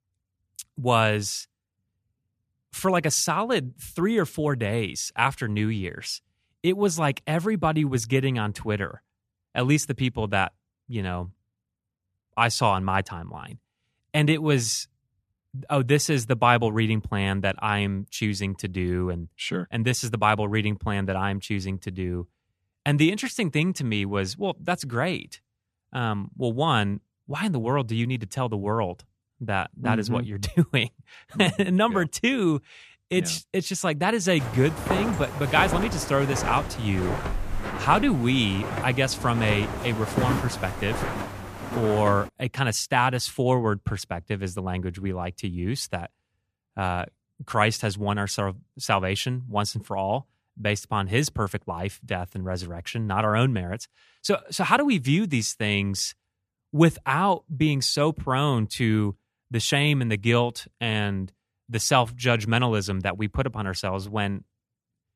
was for like a solid three or four days after New Year's, it was like everybody was getting on Twitter, at least the people that, you know, I saw on my timeline. And it was oh this is the bible reading plan that i'm choosing to do and sure and this is the bible reading plan that i'm choosing to do and the interesting thing to me was well that's great um well one why in the world do you need to tell the world that that mm-hmm. is what you're doing and number yeah. two it's yeah. it's just like that is a good thing but but guys let me just throw this out to you how do we i guess from a a reform perspective or a kind of status forward perspective is the language we like to use that uh, Christ has won our sal- salvation once and for all based upon his perfect life, death, and resurrection, not our own merits. So, so, how do we view these things without being so prone to the shame and the guilt and the self judgmentalism that we put upon ourselves when